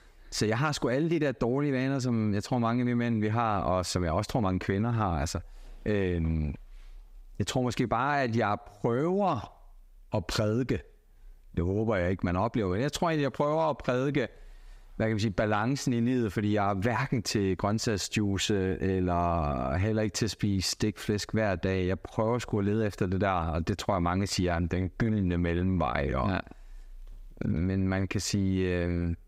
Så jeg har sgu alle de der dårlige vaner, som jeg tror mange af de mænd, vi har, og som jeg også tror mange kvinder har. Altså, øh, jeg tror måske bare, at jeg prøver at prædike. Det håber jeg ikke, man oplever. Jeg tror at jeg prøver at prædike, hvad kan vi sige? Balancen i livet, fordi jeg er hverken til grøntsagsjuice, eller heller ikke til at spise stikflæsk hver dag. Jeg prøver sgu at lede efter det der, og det tror jeg mange siger, den gyldne mellemvej. Og. Ja. Men man kan sige,